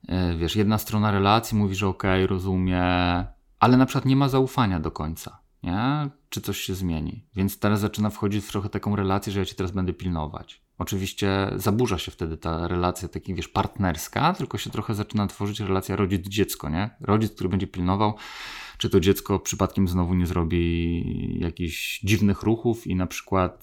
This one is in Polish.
Wiesz, jedna strona relacji mówi, że okej, okay, rozumie, ale na przykład nie ma zaufania do końca, nie? czy coś się zmieni. Więc teraz zaczyna wchodzić w trochę taką relację, że ja ci teraz będę pilnować. Oczywiście zaburza się wtedy ta relacja, taki, wiesz, partnerska, tylko się trochę zaczyna tworzyć relacja rodzic-dziecko, nie? Rodzic, który będzie pilnował, czy to dziecko przypadkiem znowu nie zrobi jakichś dziwnych ruchów i na przykład